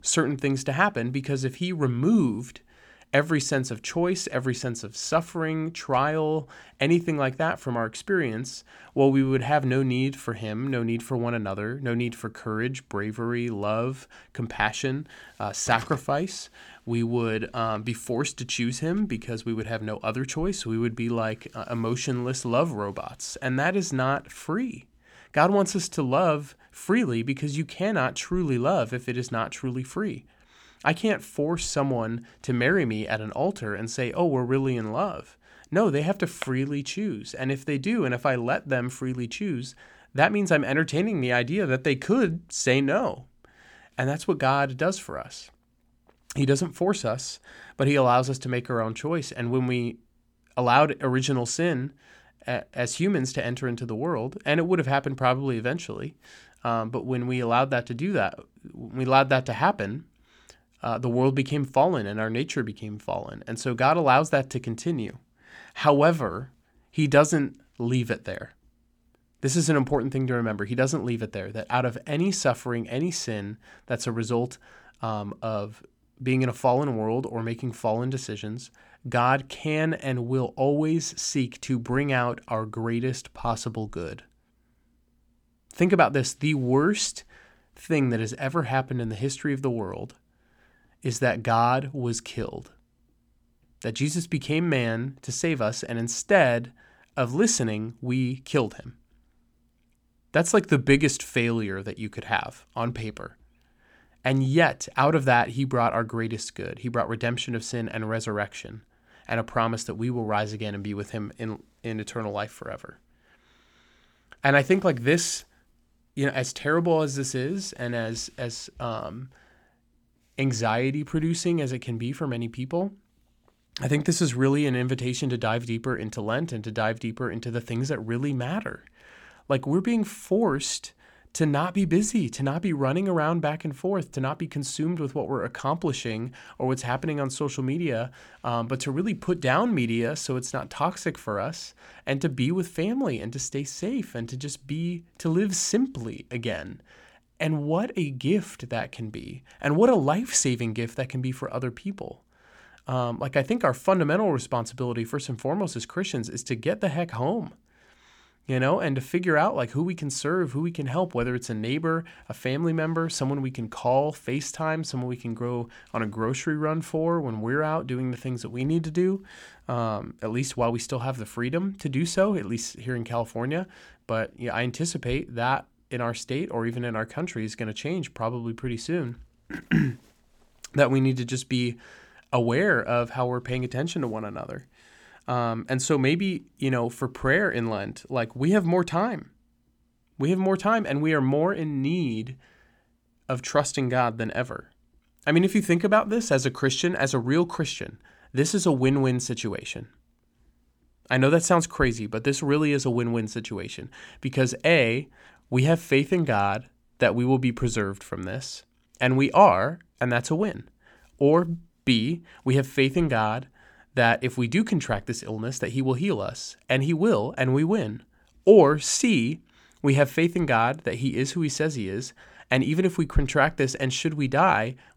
certain things to happen because if he removed every sense of choice, every sense of suffering, trial, anything like that from our experience, well, we would have no need for him, no need for one another, no need for courage, bravery, love, compassion, uh, sacrifice. We would um, be forced to choose him because we would have no other choice. We would be like uh, emotionless love robots. And that is not free. God wants us to love freely because you cannot truly love if it is not truly free. I can't force someone to marry me at an altar and say, oh, we're really in love. No, they have to freely choose. And if they do, and if I let them freely choose, that means I'm entertaining the idea that they could say no. And that's what God does for us. He doesn't force us, but He allows us to make our own choice. And when we allowed original sin, as humans to enter into the world, and it would have happened probably eventually, um, but when we allowed that to do that, when we allowed that to happen. Uh, the world became fallen, and our nature became fallen. And so God allows that to continue. However, He doesn't leave it there. This is an important thing to remember. He doesn't leave it there. That out of any suffering, any sin that's a result um, of being in a fallen world or making fallen decisions. God can and will always seek to bring out our greatest possible good. Think about this. The worst thing that has ever happened in the history of the world is that God was killed, that Jesus became man to save us, and instead of listening, we killed him. That's like the biggest failure that you could have on paper. And yet, out of that, he brought our greatest good. He brought redemption of sin and resurrection and a promise that we will rise again and be with him in in eternal life forever. And I think like this you know as terrible as this is and as as um anxiety producing as it can be for many people I think this is really an invitation to dive deeper into Lent and to dive deeper into the things that really matter. Like we're being forced to not be busy, to not be running around back and forth, to not be consumed with what we're accomplishing or what's happening on social media, um, but to really put down media so it's not toxic for us, and to be with family, and to stay safe, and to just be, to live simply again. And what a gift that can be, and what a life saving gift that can be for other people. Um, like, I think our fundamental responsibility, first and foremost, as Christians, is to get the heck home you know and to figure out like who we can serve who we can help whether it's a neighbor a family member someone we can call facetime someone we can grow on a grocery run for when we're out doing the things that we need to do um, at least while we still have the freedom to do so at least here in california but yeah, i anticipate that in our state or even in our country is going to change probably pretty soon that we need to just be aware of how we're paying attention to one another um, and so, maybe, you know, for prayer in Lent, like we have more time. We have more time and we are more in need of trusting God than ever. I mean, if you think about this as a Christian, as a real Christian, this is a win win situation. I know that sounds crazy, but this really is a win win situation because A, we have faith in God that we will be preserved from this, and we are, and that's a win. Or B, we have faith in God. That if we do contract this illness, that he will heal us, and he will, and we win. Or C, we have faith in God that he is who he says he is, and even if we contract this, and should we die,